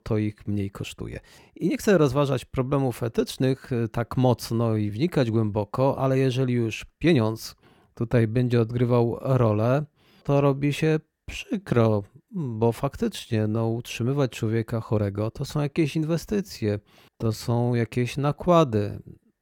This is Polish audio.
to ich mniej kosztuje. I nie chcę rozważać problemów etycznych tak mocno i wnikać głęboko, ale jeżeli już pieniądz tutaj będzie odgrywał rolę, to robi się przykro, bo faktycznie no, utrzymywać człowieka chorego to są jakieś inwestycje, to są jakieś nakłady.